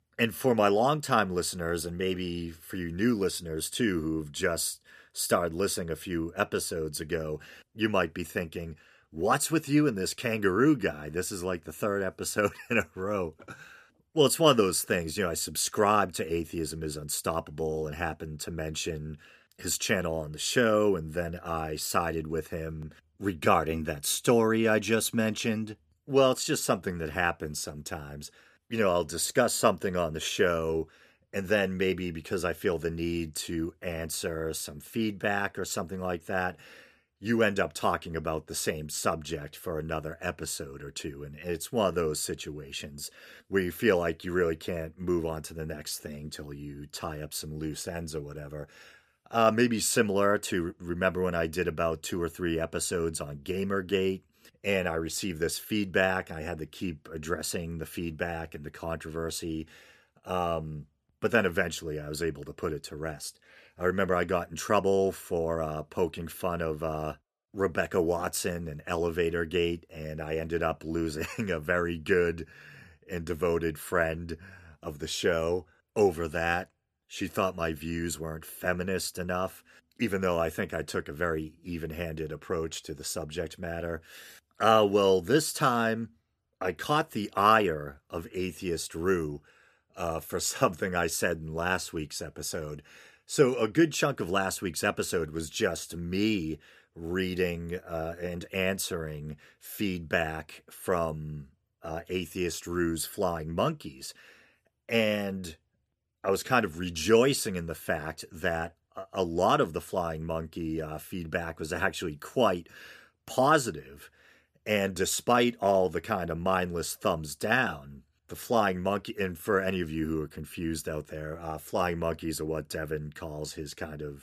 and for my long-time listeners and maybe for you new listeners too who've just started listening a few episodes ago you might be thinking what's with you and this kangaroo guy this is like the third episode in a row well it's one of those things you know i subscribed to atheism is unstoppable and happened to mention his channel on the show and then i sided with him regarding that story i just mentioned well it's just something that happens sometimes you know i'll discuss something on the show and then maybe because i feel the need to answer some feedback or something like that you end up talking about the same subject for another episode or two and it's one of those situations where you feel like you really can't move on to the next thing till you tie up some loose ends or whatever uh, maybe similar to remember when i did about two or three episodes on gamergate and I received this feedback. I had to keep addressing the feedback and the controversy. Um, but then eventually I was able to put it to rest. I remember I got in trouble for uh, poking fun of uh, Rebecca Watson and Elevator Gate, and I ended up losing a very good and devoted friend of the show over that. She thought my views weren't feminist enough. Even though I think I took a very even-handed approach to the subject matter, Uh well, this time I caught the ire of Atheist Roo uh, for something I said in last week's episode. So a good chunk of last week's episode was just me reading uh, and answering feedback from uh, Atheist Roo's Flying Monkeys, and I was kind of rejoicing in the fact that a lot of the flying monkey uh, feedback was actually quite positive. and despite all the kind of mindless thumbs down, the flying monkey, and for any of you who are confused out there, uh, flying monkeys are what devin calls his kind of,